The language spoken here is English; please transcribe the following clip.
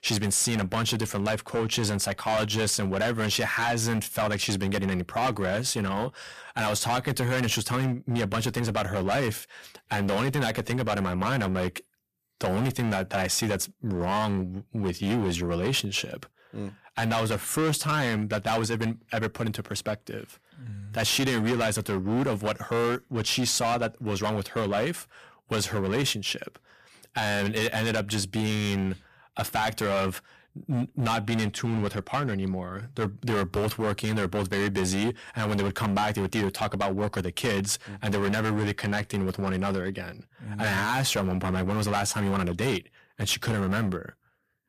she's been seeing a bunch of different life coaches and psychologists and whatever. And she hasn't felt like she's been getting any progress, you know. And I was talking to her and she was telling me a bunch of things about her life. And the only thing I could think about in my mind I'm like, the only thing that, that I see that's wrong with you is your relationship. Mm. and that was the first time that that was even, ever put into perspective mm. that she didn't realize that the root of what, her, what she saw that was wrong with her life was her relationship and it ended up just being a factor of n- not being in tune with her partner anymore they're, they were both working they were both very busy and when they would come back they would either talk about work or the kids mm. and they were never really connecting with one another again mm. and i asked her at one point I'm like when was the last time you went on a date and she couldn't remember